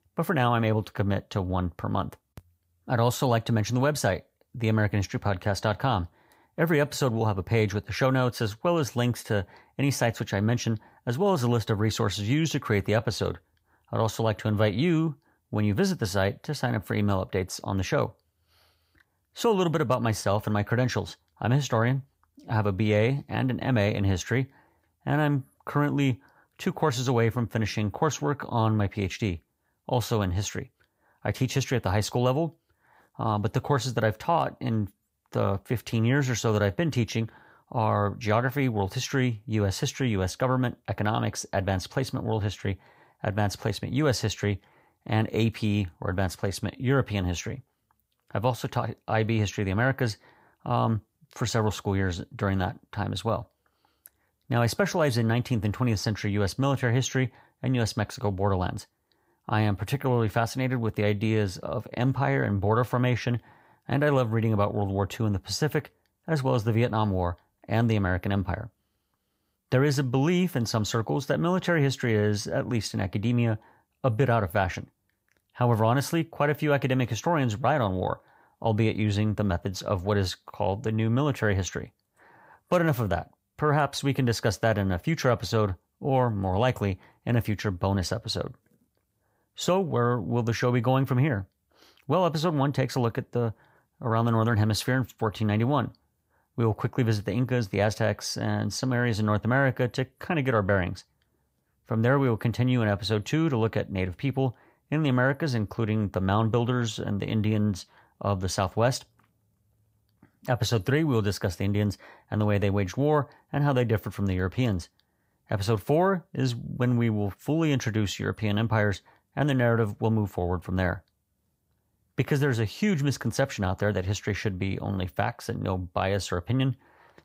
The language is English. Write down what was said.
But for now, I'm able to commit to one per month. I'd also like to mention the website, theamericanhistorypodcast.com. Every episode will have a page with the show notes as well as links to any sites which I mention, as well as a list of resources used to create the episode. I'd also like to invite you, when you visit the site, to sign up for email updates on the show. So a little bit about myself and my credentials. I'm a historian. I have a BA and an MA in history, and I'm currently two courses away from finishing coursework on my PhD, also in history. I teach history at the high school level, uh, but the courses that I've taught in the 15 years or so that I've been teaching are geography, world history, U.S. history, U.S. government, economics, advanced placement world history, advanced placement U.S. history, and AP or advanced placement European history. I've also taught IB history of the Americas um, for several school years during that time as well. Now I specialize in 19th and 20th century U.S. military history and U.S. Mexico borderlands. I am particularly fascinated with the ideas of empire and border formation. And I love reading about World War II in the Pacific, as well as the Vietnam War and the American Empire. There is a belief in some circles that military history is, at least in academia, a bit out of fashion. However, honestly, quite a few academic historians write on war, albeit using the methods of what is called the new military history. But enough of that. Perhaps we can discuss that in a future episode, or more likely, in a future bonus episode. So, where will the show be going from here? Well, episode one takes a look at the Around the Northern Hemisphere in 1491. We will quickly visit the Incas, the Aztecs, and some areas in North America to kind of get our bearings. From there, we will continue in Episode 2 to look at native people in the Americas, including the mound builders and the Indians of the Southwest. Episode 3, we will discuss the Indians and the way they waged war and how they differed from the Europeans. Episode 4 is when we will fully introduce European empires, and the narrative will move forward from there. Because there's a huge misconception out there that history should be only facts and no bias or opinion,